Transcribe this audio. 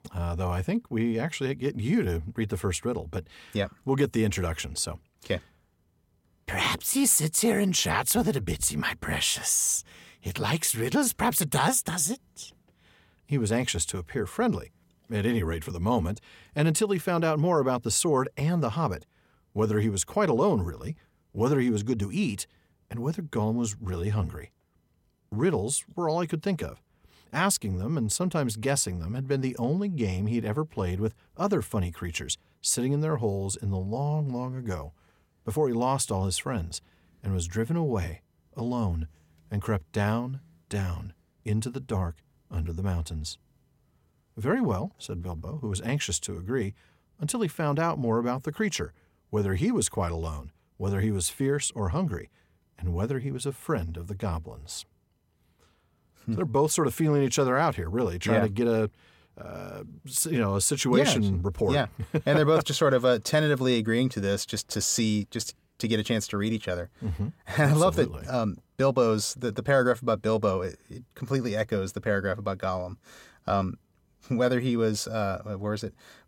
uh, though I think we actually get you to read the first riddle, but yeah. we'll get the introduction, so. Okay. Perhaps he sits here and chats with it a bitsy, my precious. It likes riddles, perhaps it does, does it? He was anxious to appear friendly, at any rate for the moment, and until he found out more about the sword and the hobbit, whether he was quite alone really, whether he was good to eat, and whether Gollum was really hungry riddles were all i could think of. asking them and sometimes guessing them had been the only game he had ever played with other funny creatures sitting in their holes in the long, long ago, before he lost all his friends and was driven away, alone, and crept down, down into the dark under the mountains. "very well," said bilbo, who was anxious to agree, until he found out more about the creature, whether he was quite alone, whether he was fierce or hungry, and whether he was a friend of the goblins. So they're both sort of feeling each other out here, really trying yeah. to get a uh, you know a situation yeah. report. Yeah, and they're both just sort of uh, tentatively agreeing to this, just to see, just to get a chance to read each other. Mm-hmm. And I Absolutely. love that um, Bilbo's the, the paragraph about Bilbo it, it completely echoes the paragraph about Gollum. Um, whether he was uh, where is it?